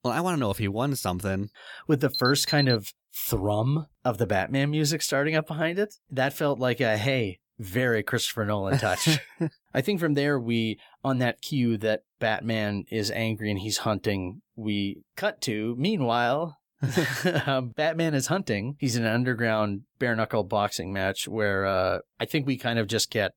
Well, I want to know if he won something with the first kind of thrum of the Batman music starting up behind it. That felt like a hey very christopher nolan touch i think from there we on that cue that batman is angry and he's hunting we cut to meanwhile um, batman is hunting he's in an underground bare-knuckle boxing match where uh, i think we kind of just get